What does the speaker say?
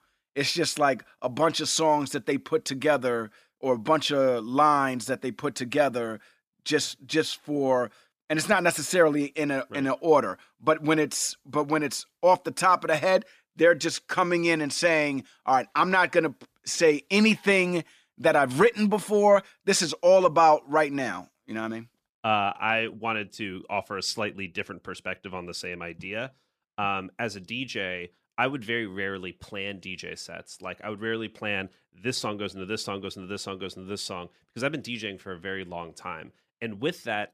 It's just like a bunch of songs that they put together, or a bunch of lines that they put together, just just for. And it's not necessarily in a right. in an order, but when it's but when it's off the top of the head, they're just coming in and saying, all right, I'm not gonna. Say anything that I've written before, this is all about right now. You know what I mean? Uh, I wanted to offer a slightly different perspective on the same idea. Um, as a DJ, I would very rarely plan DJ sets. Like, I would rarely plan this song goes into this song, goes into this song, goes into this song, because I've been DJing for a very long time. And with that